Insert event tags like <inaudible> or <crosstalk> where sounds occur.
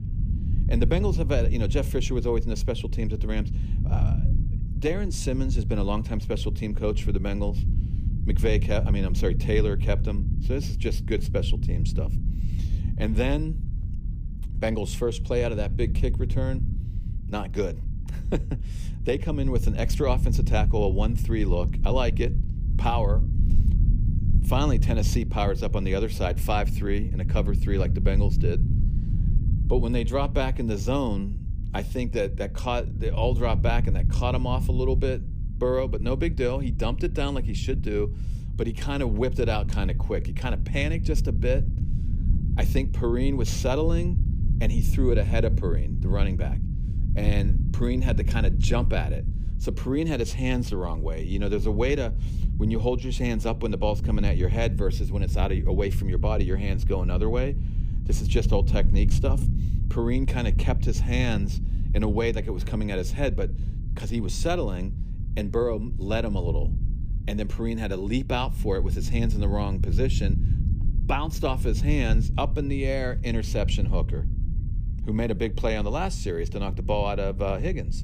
And the Bengals have had, you know, Jeff Fisher was always in the special teams at the Rams. Uh, Darren Simmons has been a longtime special team coach for the Bengals. McVay kept, I mean, I'm sorry, Taylor kept him. So this is just good special team stuff. And then, Bengals' first play out of that big kick return. Not good. <laughs> they come in with an extra offensive tackle, a one three look. I like it. Power. Finally, Tennessee powers up on the other side, five three and a cover three, like the Bengals did. But when they drop back in the zone, I think that, that caught they all drop back and that caught him off a little bit, Burrow, but no big deal. He dumped it down like he should do, but he kind of whipped it out kind of quick. He kind of panicked just a bit. I think Perrine was settling and he threw it ahead of Perrine, the running back. And Perrine had to kind of jump at it. So Perrine had his hands the wrong way. You know, there's a way to, when you hold your hands up when the ball's coming at your head versus when it's out of, away from your body, your hands go another way. This is just all technique stuff. Perrine kind of kept his hands in a way like it was coming at his head, but because he was settling and Burrow led him a little. And then Perrine had to leap out for it with his hands in the wrong position, bounced off his hands, up in the air, interception hooker who made a big play on the last series to knock the ball out of uh, Higgins.